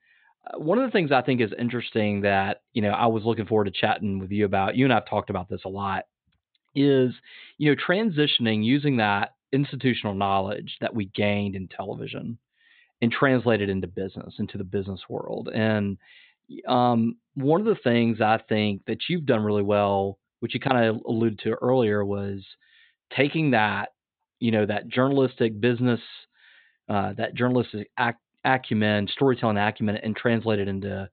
one of the things I think is interesting that you know I was looking forward to chatting with you about. You and I have talked about this a lot. Is you know transitioning using that institutional knowledge that we gained in television and translate it into business into the business world. And um, one of the things I think that you've done really well, which you kind of alluded to earlier, was taking that you know that journalistic business uh, that journalistic act acumen storytelling acumen and translate it into